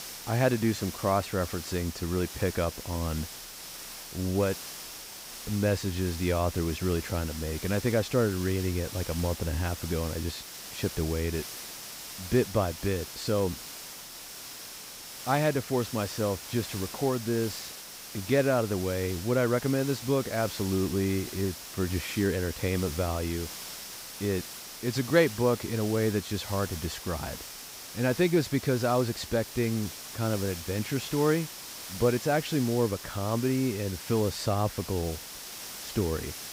I had to do some cross-referencing to really pick up on what messages the author was really trying to make. And I think I started reading it like a month and a half ago and I just chipped away at it bit by bit. So I had to force myself just to record this Get it out of the way. Would I recommend this book? Absolutely. It for just sheer entertainment value. It it's a great book in a way that's just hard to describe, and I think it was because I was expecting kind of an adventure story, but it's actually more of a comedy and philosophical story,